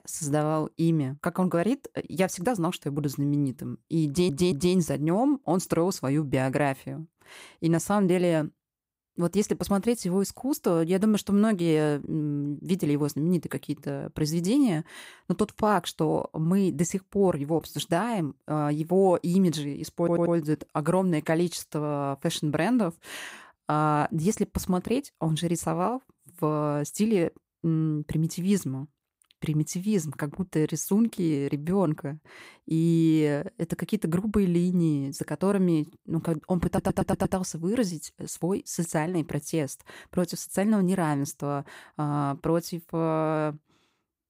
создавал имя. Как он говорит, я всегда знал, что я буду знаменитым, и день за днем он строил свою биографию. И на самом деле, вот если посмотреть его искусство, я думаю, что многие видели его знаменитые какие-то произведения, но тот факт, что мы до сих пор его обсуждаем, его имиджи используют огромное количество фэшн-брендов, если посмотреть, он же рисовал в стиле примитивизма. Примитивизм, как будто рисунки ребенка, и это какие-то грубые линии, за которыми ну, он пытался выразить свой социальный протест против социального неравенства, против